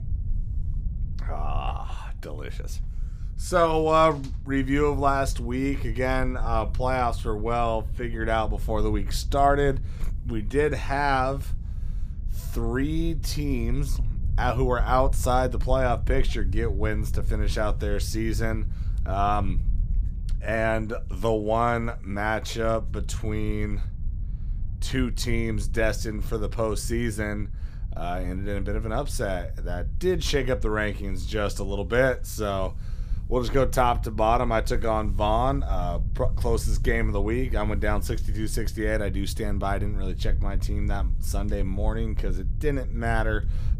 Ah, delicious. So, uh, review of last week. Again, uh, playoffs were well figured out before the week started. We did have three teams out, who were outside the playoff picture get wins to finish out their season. Um, and the one matchup between two teams destined for the postseason uh, ended in a bit of an upset. That did shake up the rankings just a little bit. So,. We'll just go top to bottom. I took on Vaughn, uh, pr- closest game of the week. I went down 62 68. I do stand by. I didn't really check my team that Sunday morning because it didn't matter.